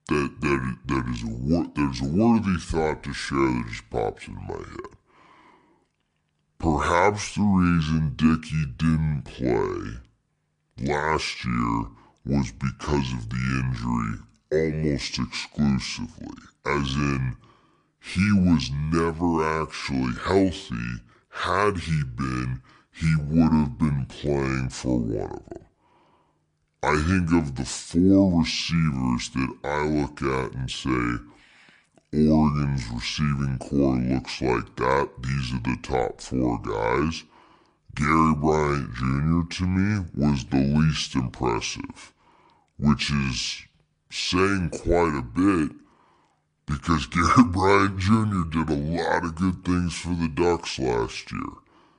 that that that is a there's a worthy thought to share that just pops into my head. Perhaps the reason Dickey didn't play last year was because of the injury almost exclusively. As in he was never actually healthy had he been he would have been playing for one of them. I think of the four receivers that I look at and say Oregon's receiving core looks like that, these are the top four guys. Gary Bryant Jr. to me was the least impressive, which is saying quite a bit because Gary Bryant Jr. did a lot of good things for the Ducks last year.